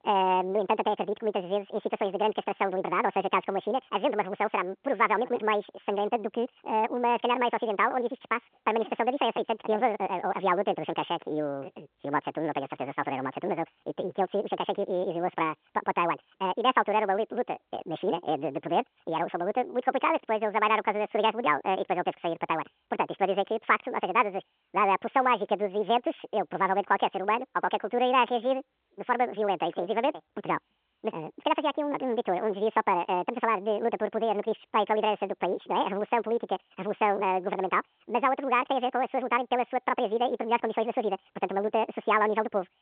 Uh, no entanto, até acredito que muitas vezes, em situações de grande castração de liberdade, ou seja, casos como a China, havendo uma revolução será provavelmente okay. muito mais sangrenta do que uh, uma, se calhar, mais ocidental, onde existe espaço para manifestação da diferença. E tanto que eu, eu, eu, eu, havia a luta entre o Chang Kai-shek e o, e o Mao Tse-tung, não tenho a certeza se na altura era o Mao Tse-tung, e, e que ele, o Chang kai exilou-se para, para, para o Taiwan. Uh, e nessa altura era uma luta eh, na China eh, de, de poder, e era, foi uma luta muito complicada que depois eles abainaram por causa da Segunda Guerra Mundial uh, e depois ele teve que sair para Taiwan. Portanto, isto vai dizer que de facto, ou seja, dada, as, dada a poção mágica dos eventos, eu provavelmente qualquer ser humano ou qualquer cultura irá reagir de forma violenta, exclusivamente, Portugal. Mas uh, se calhar fazia aqui um, okay. um editor, um desvio só para uh, estamos a falar de luta por poder no que diz respeito à liderança do país, não é? A revolução política, a revolução uh, governamental, mas há outro lugar que tem a ver com as pessoas lutarem pela sua própria vida e por melhores condições na sua vida, portanto, uma luta social ao nível do povo